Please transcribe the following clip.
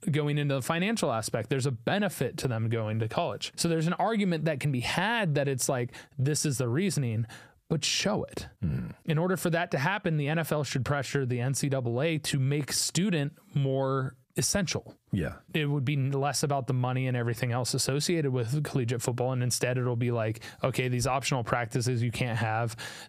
going into the financial aspect, there's a benefit to them going to college. So there's an argument that can be had that it's like, this is the reasoning, but show it. Mm. In order for that to happen, the NFL should pressure the NCAA to make student more essential. Yeah. It would be less about the money and everything else associated with collegiate football. And instead, it'll be like, okay, these optional practices you can't have.